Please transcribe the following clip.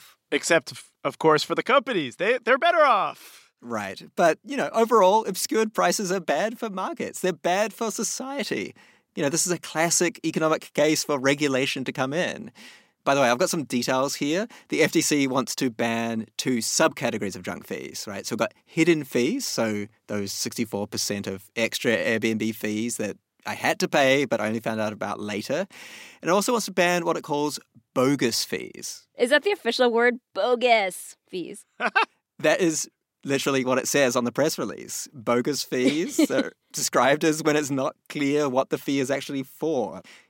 except, of course, for the companies. They, they're better off. right. but, you know, overall, obscured prices are bad for markets. they're bad for society. you know, this is a classic economic case for regulation to come in. By the way, I've got some details here. The FTC wants to ban two subcategories of junk fees, right? So, we've got hidden fees, so those sixty-four percent of extra Airbnb fees that I had to pay but I only found out about later. And it also wants to ban what it calls bogus fees. Is that the official word, bogus fees? that is literally what it says on the press release bogus fees are described as when it's not clear what the fee is actually for